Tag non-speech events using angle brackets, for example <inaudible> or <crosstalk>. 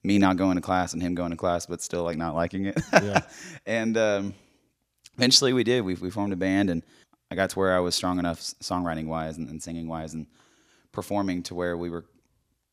me not going to class and him going to class but still like not liking it yeah. <laughs> and um, eventually we did we, we formed a band and I got to where I was strong enough songwriting wise and, and singing wise and performing to where we were